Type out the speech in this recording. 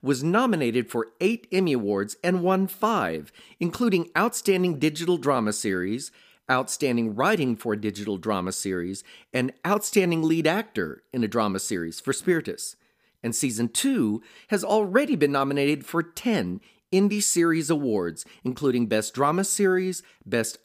was nominated for eight Emmy Awards and won five, including Outstanding Digital Drama Series, Outstanding Writing for a Digital Drama Series, and Outstanding Lead Actor in a Drama Series for Spiritus. And season two has already been nominated for ten. Indie series awards, including Best Drama Series, Best